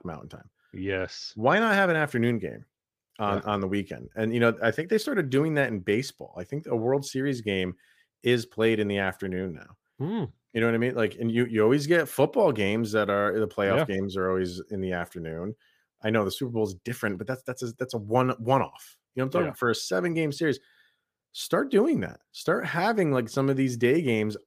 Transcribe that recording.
mountain time yes why not have an afternoon game on, yeah. on the weekend and you know i think they started doing that in baseball i think a world series game is played in the afternoon now hmm. you know what i mean like and you, you always get football games that are the playoff yeah. games are always in the afternoon i know the super bowl is different but that's that's a that's a one one off I'm you talking know, for a seven game series. Start doing that. Start having like some of these day games